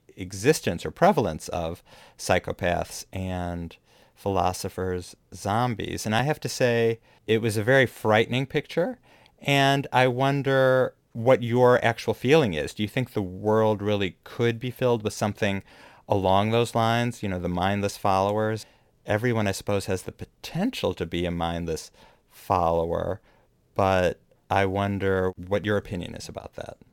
existence or prevalence of psychopaths and Philosophers, zombies. And I have to say, it was a very frightening picture. And I wonder what your actual feeling is. Do you think the world really could be filled with something along those lines? You know, the mindless followers. Everyone, I suppose, has the potential to be a mindless follower. But I wonder what your opinion is about that.